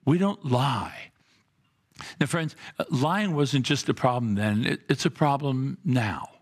we don't lie. Now, friends, lying wasn't just a problem then. It's a problem now,